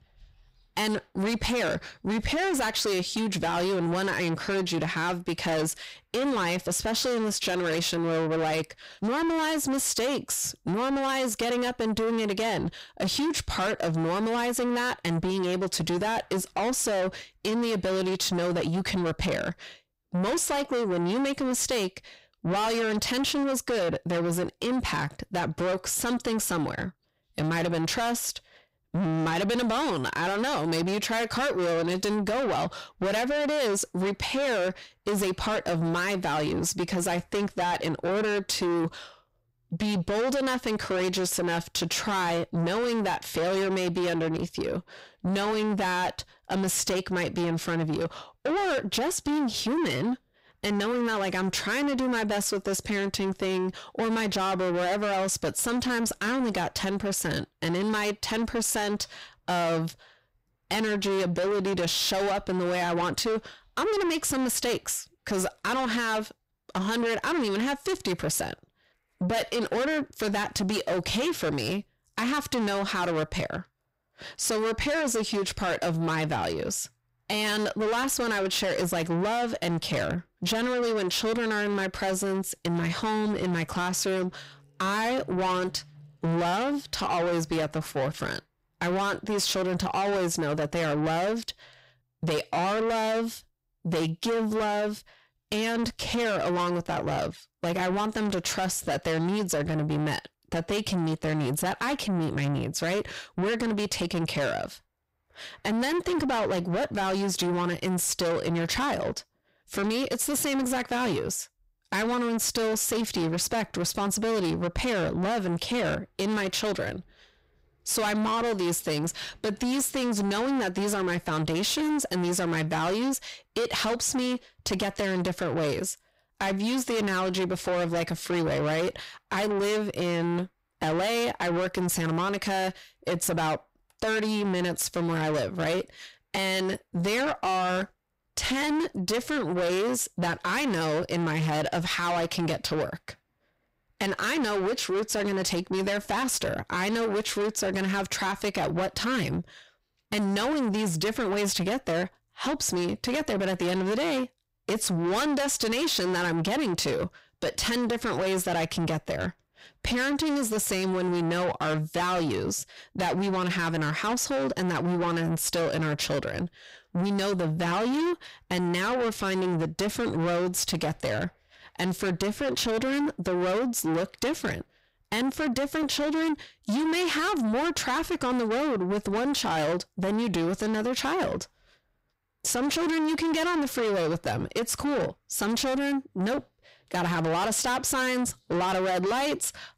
and repair. Repair is actually a huge value and one I encourage you to have because in life, especially in this generation where we're like, normalize mistakes, normalize getting up and doing it again. A huge part of normalizing that and being able to do that is also in the ability to know that you can repair. Most likely when you make a mistake, while your intention was good, there was an impact that broke something somewhere. It might have been trust, might have been a bone. I don't know. Maybe you tried a cartwheel and it didn't go well. Whatever it is, repair is a part of my values because I think that in order to be bold enough and courageous enough to try knowing that failure may be underneath you, knowing that a mistake might be in front of you, or just being human. And knowing that, like, I'm trying to do my best with this parenting thing or my job or wherever else, but sometimes I only got 10%. And in my 10% of energy ability to show up in the way I want to, I'm gonna make some mistakes because I don't have 100, I don't even have 50%. But in order for that to be okay for me, I have to know how to repair. So, repair is a huge part of my values. And the last one I would share is like love and care. Generally when children are in my presence in my home in my classroom I want love to always be at the forefront. I want these children to always know that they are loved, they are love, they give love and care along with that love. Like I want them to trust that their needs are going to be met, that they can meet their needs, that I can meet my needs, right? We're going to be taken care of. And then think about like what values do you want to instill in your child? For me, it's the same exact values. I want to instill safety, respect, responsibility, repair, love, and care in my children. So I model these things. But these things, knowing that these are my foundations and these are my values, it helps me to get there in different ways. I've used the analogy before of like a freeway, right? I live in LA, I work in Santa Monica. It's about 30 minutes from where I live, right? And there are 10 different ways that I know in my head of how I can get to work. And I know which routes are gonna take me there faster. I know which routes are gonna have traffic at what time. And knowing these different ways to get there helps me to get there. But at the end of the day, it's one destination that I'm getting to, but 10 different ways that I can get there. Parenting is the same when we know our values that we wanna have in our household and that we wanna instill in our children. We know the value and now we're finding the different roads to get there. And for different children, the roads look different. And for different children, you may have more traffic on the road with one child than you do with another child. Some children you can get on the freeway with them. It's cool. Some children, nope, got to have a lot of stop signs, a lot of red lights,